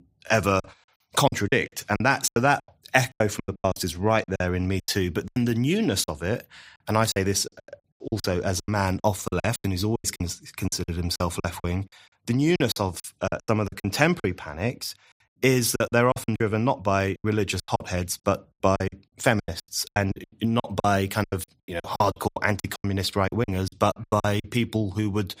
ever contradict, and that so that echo from the past is right there in me too but then the newness of it and i say this also as a man off the left and who's always con- considered himself left wing the newness of uh, some of the contemporary panics is that they're often driven not by religious hotheads but by feminists and not by kind of you know hardcore anti-communist right wingers but mm-hmm. by people who would